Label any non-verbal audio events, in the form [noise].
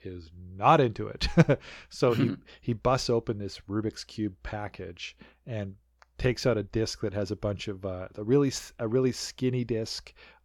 is not into it, [laughs] so [clears] he [throat] he busts open this Rubik's cube package and takes out a disc that has a bunch of uh, a really a really skinny disc